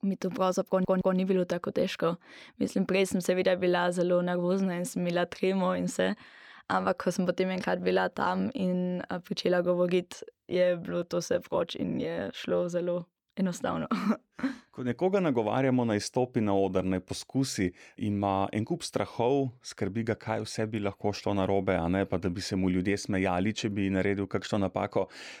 Mi to pravzaprav ni bilo tako težko. Mislim, prej sem seveda bila zelo nervozna in smo la tremo, ampak ko sem potem enkrat bila tam in začela govoriti, je bilo to vse vroč in je šlo zelo enostavno. Ko nekoga nagovarjamo, ne da je stopen na oder, da je poskusil, ima en kup strahov, skrbi ga, kaj vse bi lahko šlo narobe, a ne pa da bi se mu ljudje smejali, če bi naredil kakšno napako.